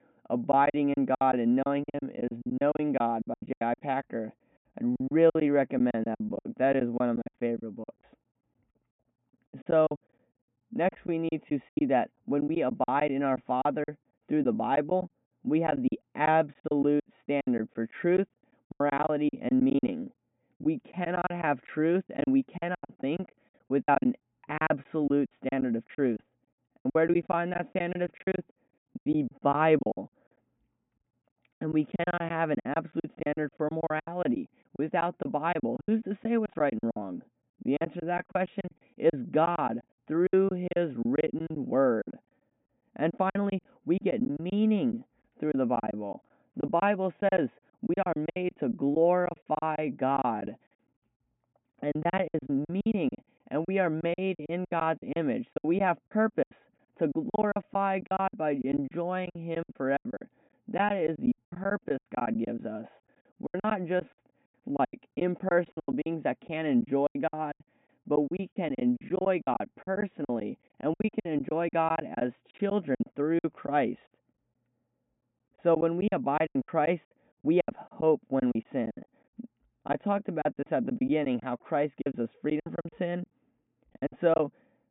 abiding in God and knowing Him is Knowing God by J.I. Packer. I'd really recommend that book, that is one of my favorite books. So, next, we need to see that when we abide in our Father through the Bible, we have the absolute standard for truth, morality, and meaning. We cannot have truth and we cannot think without an absolute standard of truth. And where do we find that standard of truth? The Bible. And we cannot have an absolute standard for morality without the Bible. Who's to say what's right and wrong? The answer to that question is God through His written word. And finally, we get meaning through the Bible. The Bible says we are made to glorify God. And that is meaning and we are made in God's image. So we have purpose to glorify God by enjoying him forever. That is the purpose God gives us. We're not just like impersonal beings that can enjoy God, but we can enjoy God personally and we can enjoy God as children through Christ. So, when we abide in Christ, we have hope when we sin. I talked about this at the beginning, how Christ gives us freedom from sin. And so,